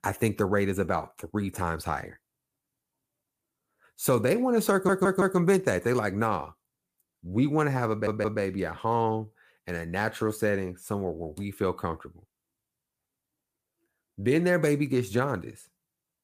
I think the rate is about three times higher. So they want to circumvent that. They like, nah, we want to have a baby at home in a natural setting, somewhere where we feel comfortable. Then their baby gets jaundice,